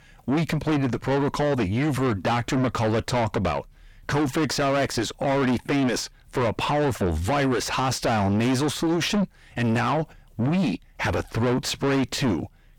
we completed the protocol that you've heard Dr. McCullough talk about. CoFix RX is already famous for a powerful virus hostile nasal solution, and now we have a throat spray too.